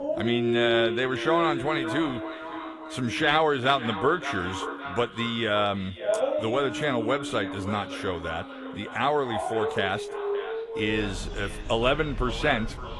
I mean uh, they were showing on 22 some showers out in the Berkshires but the um, the weather channel website does not show that the hourly forecast is